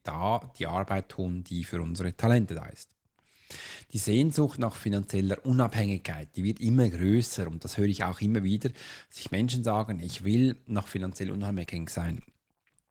da die Arbeit tun, die für unsere Talente da ist. Die Sehnsucht nach finanzieller Unabhängigkeit, die wird immer größer. Und das höre ich auch immer wieder, dass sich Menschen sagen, ich will nach finanziell Unabhängigkeit sein